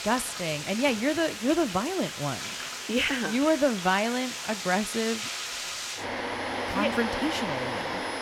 And yeah, you're the you're the violent one. Yeah. You are the violent, aggressive, confrontational one.